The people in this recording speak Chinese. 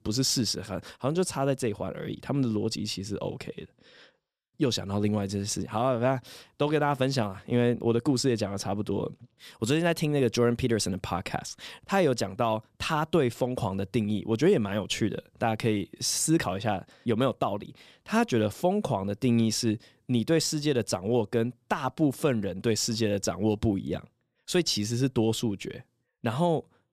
不是事实，好像,好像就差在这环而已。他们的逻辑其实是 OK 的。又想到另外这件事情，好、啊，那都跟大家分享了，因为我的故事也讲的差不多了。我最近在听那个 Jordan Peterson 的 podcast，他有讲到他对疯狂的定义，我觉得也蛮有趣的，大家可以思考一下有没有道理。他觉得疯狂的定义是你对世界的掌握跟大部分人对世界的掌握不一样，所以其实是多数觉。然后。